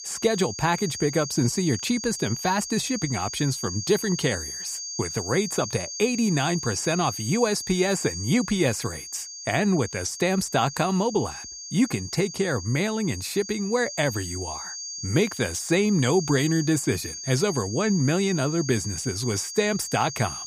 Schedule package pickups and see your cheapest and fastest shipping options from different carriers. With rates up to 89% off USPS and UPS rates. And with the Stamps.com mobile app, you can take care of mailing and shipping wherever you are. Make the same no brainer decision as over 1 million other businesses with Stamps.com.